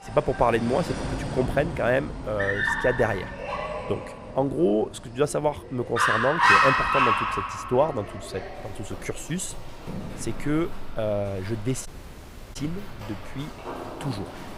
n'est pas pour parler de moi, c'est pour que tu comprennes quand même euh, ce qu'il y a derrière. Donc, en gros, ce que tu dois savoir me concernant, qui est important dans toute cette histoire, dans, toute cette, dans tout ce cursus, c'est que euh, je dessine depuis toujours.